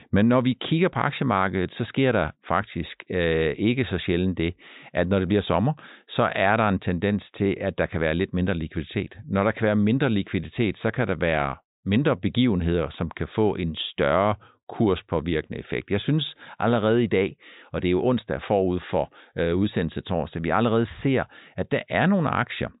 Men når vi kigger på aktiemarkedet, så sker der faktisk øh, ikke så sjældent det, at når det bliver sommer, så er der en tendens til, at der kan være lidt mindre likviditet. Når der kan være mindre likviditet, så kan der være mindre begivenheder som kan få en større kurs påvirkende effekt. Jeg synes allerede i dag, og det er jo onsdag forud for udsendelse torsdag, vi allerede ser at der er nogle aktier